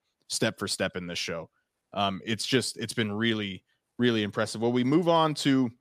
step for step in this show um it's just it's been really really impressive well we move on to